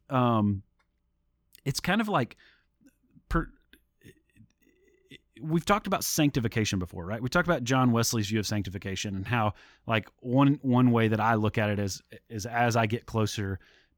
um, it's kind of like per. We've talked about sanctification before, right? We talked about John Wesley's view of sanctification and how, like one one way that I look at it is is as I get closer